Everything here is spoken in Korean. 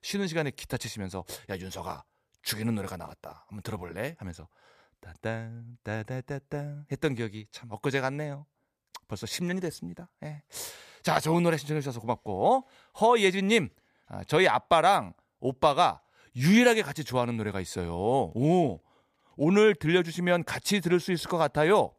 쉬는 시간에 기타 치시면서 야, 윤서가 죽이는 노래가 나왔다. 한번 들어볼래? 하면서 따따따따따 했던 기억이 참 엊그제 같네요. 벌써 10년이 됐습니다. 예. 자 좋은 노래 신청해 주셔서 고맙고 허 예진님 저희 아빠랑 오빠가 유일하게 같이 좋아하는 노래가 있어요 오 오늘 들려주시면 같이 들을 수 있을 것 같아요